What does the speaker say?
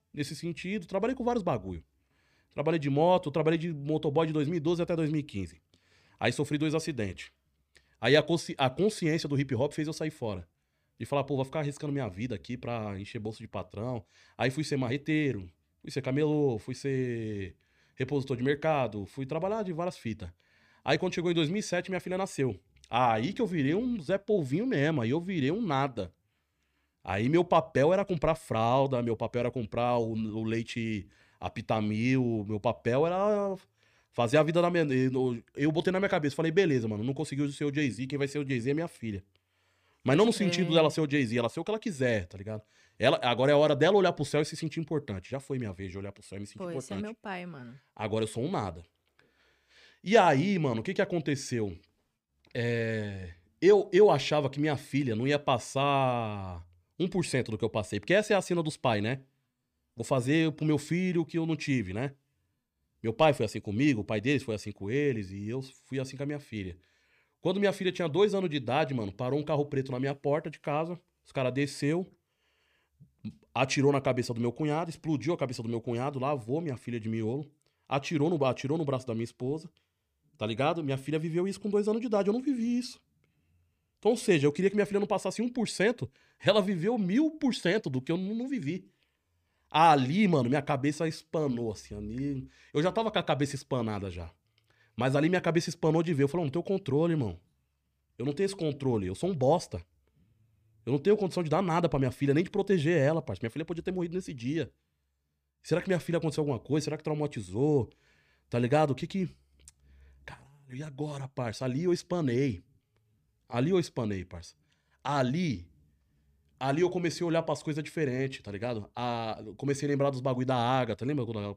nesse sentido, trabalhei com vários bagulho. Trabalhei de moto, trabalhei de motoboy de 2012 até 2015. Aí sofri dois acidentes. Aí a consciência do hip hop fez eu sair fora. De falar: "Pô, vou ficar arriscando minha vida aqui para encher bolso de patrão?". Aí fui ser marreteiro. Fui ser camelô, fui ser repositor de mercado, fui trabalhar de várias fitas. Aí quando chegou em 2007, minha filha nasceu. Aí que eu virei um Zé Polvinho mesmo, aí eu virei um nada. Aí meu papel era comprar fralda, meu papel era comprar o, o leite Apitamil, meu papel era fazer a vida da minha. Eu botei na minha cabeça falei: beleza, mano, não conseguiu ser o Jay-Z, quem vai ser o Jay-Z é minha filha. Mas Isso não no sentido bem. dela ser o Jay-Z, ela ser o que ela quiser, tá ligado? Ela, agora é a hora dela olhar pro céu e se sentir importante. Já foi minha vez de olhar pro céu e me sentir Pô, esse importante. Você é meu pai, mano. Agora eu sou um nada. E aí, hum. mano, o que que aconteceu? É... Eu, eu achava que minha filha não ia passar 1% do que eu passei, porque essa é a cena dos pais, né? Vou fazer pro meu filho o que eu não tive, né? Meu pai foi assim comigo, o pai deles foi assim com eles, e eu fui assim com a minha filha. Quando minha filha tinha dois anos de idade, mano, parou um carro preto na minha porta de casa, os caras desceram, atirou na cabeça do meu cunhado, explodiu a cabeça do meu cunhado, lavou minha filha de miolo, atirou no, atirou no braço da minha esposa, tá ligado? Minha filha viveu isso com dois anos de idade, eu não vivi isso. Então, ou seja, eu queria que minha filha não passasse 1%, ela viveu mil por cento do que eu não vivi. Ali, mano, minha cabeça espanou assim, eu já tava com a cabeça espanada já. Mas ali minha cabeça espanou de ver. Eu falei, eu não tenho controle, irmão. Eu não tenho esse controle. Eu sou um bosta. Eu não tenho condição de dar nada pra minha filha. Nem de proteger ela, parça. Minha filha podia ter morrido nesse dia. Será que minha filha aconteceu alguma coisa? Será que traumatizou? Tá ligado? O que que... Caralho, e agora, parça? Ali eu espanei. Ali eu espanei, parça. Ali... Ali eu comecei a olhar para as coisas diferentes, tá ligado? A, eu comecei a lembrar dos bagulho da Ágata. Lembra